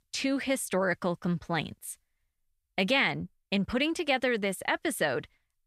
two historical complaints. Again, in putting together this episode,